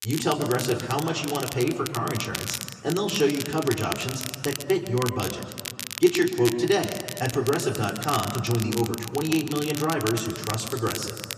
You tell Progressive how much you want to pay for car insurance, and they'll show you coverage options that fit your budget. Get your quote today at progressive.com to join the over 28 million drivers who trust Progressive.